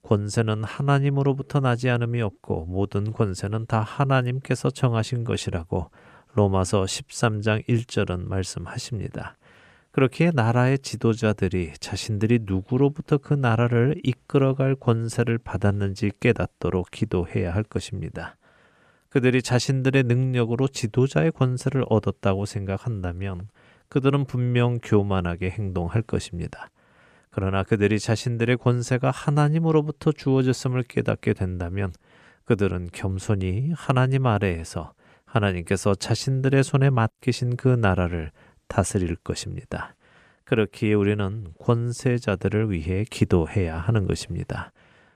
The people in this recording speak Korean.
권세는 하나님으로부터 나지 않음이 없고, 모든 권세는 다 하나님께서 청하신 것이라고, 로마서 13장 1절은 말씀하십니다. 그렇게 나라의 지도자들이 자신들이 누구로부터 그 나라를 이끌어갈 권세를 받았는지 깨닫도록 기도해야 할 것입니다. 그들이 자신들의 능력으로 지도자의 권세를 얻었다고 생각한다면, 그들은 분명 교만하게 행동할 것입니다. 그러나 그들이 자신들의 권세가 하나님으로부터 주어졌음을 깨닫게 된다면 그들은 겸손히 하나님 아래에서 하나님께서 자신들의 손에 맡기신 그 나라를 다스릴 것입니다. 그렇기에 우리는 권세자들을 위해 기도해야 하는 것입니다.